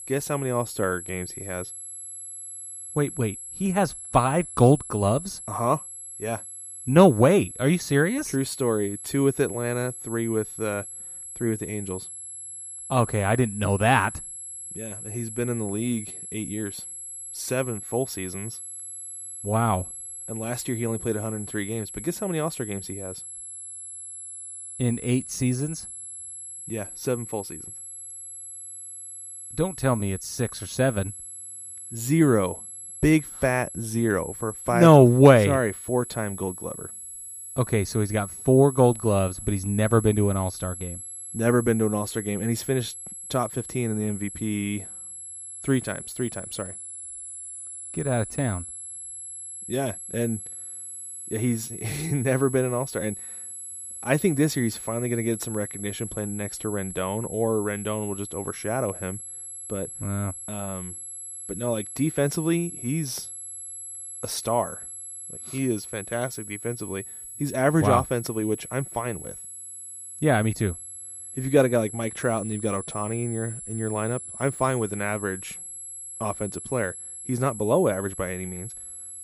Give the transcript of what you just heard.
Guess how many All Star games he has? Wait, wait. He has five Gold Gloves. Uh huh. Yeah. No way. Are you serious? True story. Two with Atlanta, three with uh, three with the Angels. Okay, I didn't know that. Yeah, he's been in the league eight years, seven full seasons. Wow. And last year he only played one hundred and three games. But guess how many All Star games he has? In eight seasons? Yeah, seven full seasons. Don't tell me it's six or seven. Zero. Big fat zero for five. No th- way. Sorry, four time gold glover. Okay, so he's got four gold gloves, but he's never been to an all star game. Never been to an all star game. And he's finished top 15 in the MVP three times. Three times, sorry. Get out of town. Yeah, and he's never been an all star. And I think this year he's finally going to get some recognition playing next to Rendon, or Rendon will just overshadow him, but wow. um, but no, like defensively, he's a star. like he is fantastic defensively. He's average wow. offensively, which I'm fine with. Yeah, me too. If you've got a guy like Mike Trout and you've got Otani in your in your lineup, I'm fine with an average offensive player. He's not below average by any means.